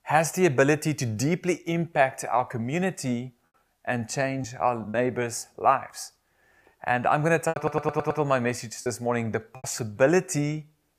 has the ability to deeply impact our community and change our neighbors' lives. And I'm going to title my message this morning, The Possibility